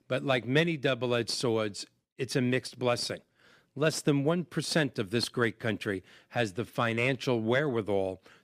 But like many double-edged swords, it's a mixed blessing. Less than 1% of this great country has the financial wherewithal